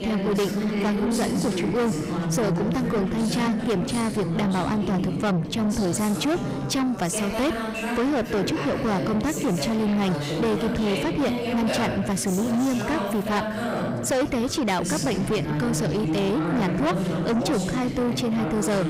theo quy định và hướng dẫn của Trung ương. Sở cũng tăng cường thanh tra, kiểm tra việc đảm bảo an toàn thực phẩm trong thời gian trước, trong và sau Tết, phối hợp tổ chức hiệu quả công tác kiểm tra liên ngành để kịp thời phát hiện, ngăn chặn và xử lý nghiêm các vi phạm. Sở Y tế chỉ đạo các bệnh viện, cơ sở y tế, nhà thuốc ứng trực 24 trên 24 giờ,